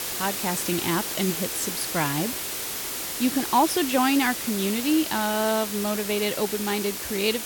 podcasting app and hit subscribe. You can also join our community of motivated, open minded,